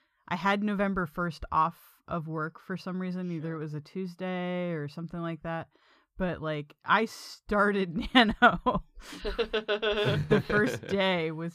I had November first off of work for some reason. Sure. Either it was a Tuesday or something like that but like i started nano the first day was